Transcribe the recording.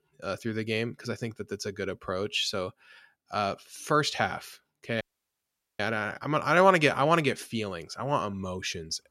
uh, through the game because I think that that's a good approach. So uh, first half. Okay, I don't, I don't want to get I want to get feelings. I want emotions,